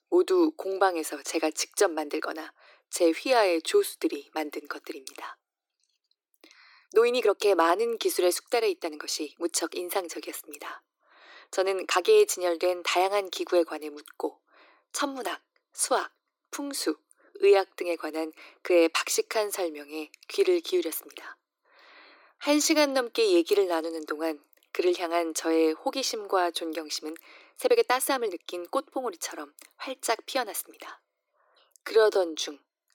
모두 공방에서 제가 직접 만들거나 제 휘하의 조수들이 만든 것들입니다. 노인이 그렇게 많은 기술의 숙달에 있다는 것이 무척 인상적이었습니다. 저는 가게에 진열된 다양한 기구에 관해 묻고 천문학, 수학, 풍수, 의학 등에 관한 그의 박식한 설명에 귀를 기울였습니다. 한 시간 넘게 얘기를 나누는 동안 그를 향한 저의 호기심과 존경심은 새벽의 따스함을 느낀 꽃봉오리처럼 활짝 피어났습니다. 그러던 중